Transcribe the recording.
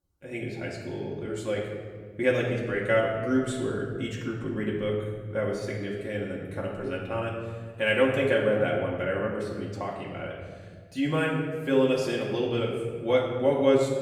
I think it was high school. There was like, we had like these breakout groups where each group would read a book that was significant and then kind of present on it. And I don't think I read that one, but I remember somebody talking about it. Do you mind filling us in a little bit of what what was